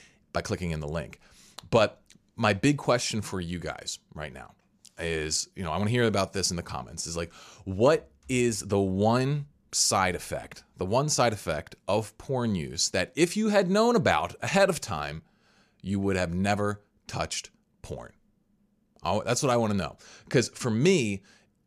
by clicking in the link. But, my big question for you guys right now is you know, I want to hear about this in the comments is like, what is the one side effect, the one side effect of porn use that if you had known about ahead of time, you would have never? touched porn oh, that's what i want to know because for me